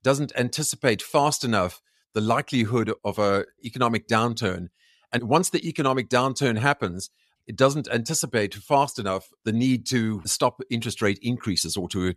doesn't anticipate fast enough the likelihood of a economic downturn, and once the economic downturn happens, it doesn't anticipate fast enough the need to stop interest rate increases or to